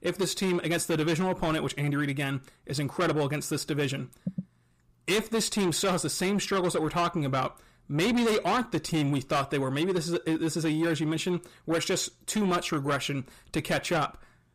if this team against the divisional opponent, which Andy Reid again is incredible against this division, if this team still has the same struggles that we're talking about. Maybe they aren't the team we thought they were. Maybe this is this is a year, as you mentioned, where it's just too much regression to catch up.